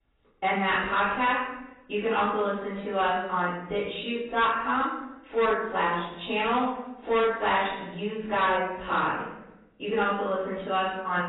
and That podcast, you can also listen to us on bitshoot.com forward slash channel forward slash useguyspod. You can also listen to us on